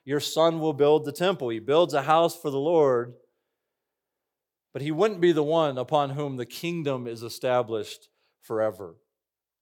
Your son will build the temple. He builds a house for the Lord, but he wouldn't be the one upon whom the kingdom is established forever.